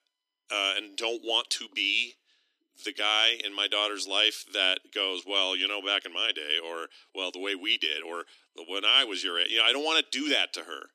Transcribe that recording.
uh, and don't want to be the guy in my daughter's life that goes, "Well, you know, back in my day, or well, the way we did, or the when I was your age, you know." I don't want to do that to her.